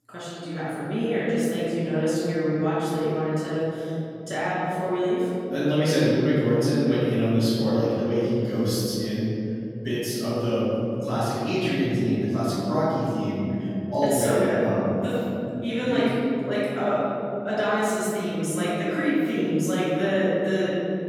questions you have for me or just things you noticed in your rewatch that you wanted to to add before we leave? And let me say Ludwig Gorenson went in on this score. Like the way he ghosts in bits of the classic adrian theme the classic rocky theme all it's of so it good. um the th- even like like uh, adonis's themes like the creed themes like the the